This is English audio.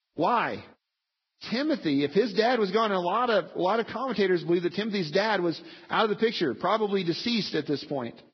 Why? Timothy, if his dad was gone, and a lot of a lot of commentators believe that Timothy's dad was out of the picture, probably deceased at this point.